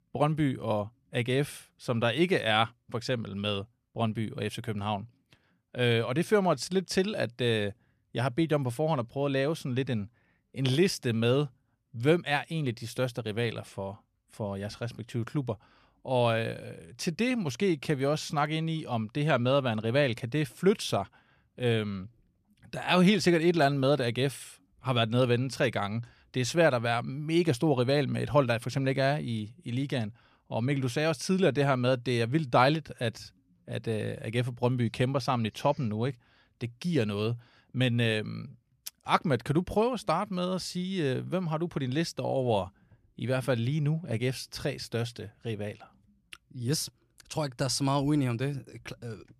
Brøndby og AGF, som der ikke er for eksempel med Brøndby og FC København. og det fører mig lidt til, at jeg har bedt om på forhånd at prøve at lave sådan lidt en, en liste med hvem er egentlig de største rivaler for for jeres respektive klubber? Og øh, til det måske kan vi også snakke ind i om det her med at være en rival kan det flytte sig. Øhm, der er jo helt sikkert et eller andet med at AGF har været nedvendt tre gange. Det er svært at være mega stor rival med et hold der for eksempel ikke er i, i ligaen. Og Mikkel, du sagde også tidligere det her med at det er vildt dejligt at at øh, AGF og Brøndby kæmper sammen i toppen nu ikke? Det giver noget. Men øh, Ahmed, kan du prøve at starte med at sige, hvem har du på din liste over, i hvert fald lige nu, AGF's tre største rivaler? Yes, jeg tror ikke, der er så meget uenighed om det.